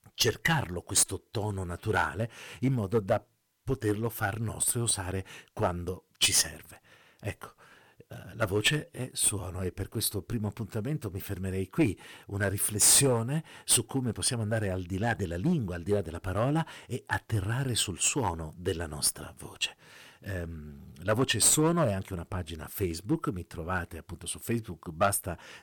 cercarlo, questo tono naturale, in modo da poterlo far nostro e usare quando ci serve. Ecco, la voce è suono e per questo primo appuntamento mi fermerei qui, una riflessione su come possiamo andare al di là della lingua, al di là della parola e atterrare sul suono della nostra voce. La voce e suono è anche una pagina Facebook. Mi trovate appunto su Facebook. Basta